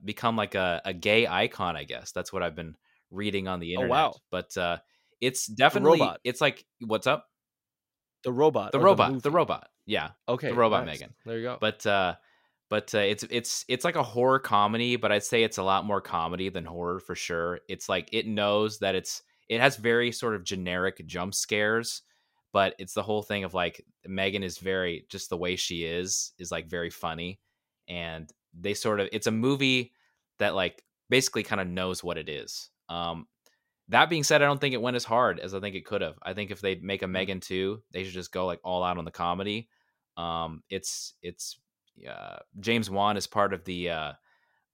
become like a, a gay icon. I guess that's what I've been reading on the internet. Oh, wow. But uh, it's definitely the robot. it's like what's up, the robot, the robot, the, the robot. Yeah, okay, the robot nice. Megan. There you go. But uh, but uh, it's it's it's like a horror comedy. But I'd say it's a lot more comedy than horror for sure. It's like it knows that it's it has very sort of generic jump scares. But it's the whole thing of like Megan is very just the way she is is like very funny, and they sort of it's a movie that like basically kind of knows what it is. Um, that being said, I don't think it went as hard as I think it could have. I think if they make a Megan two, they should just go like all out on the comedy. Um, it's it's uh, James Wan is part of the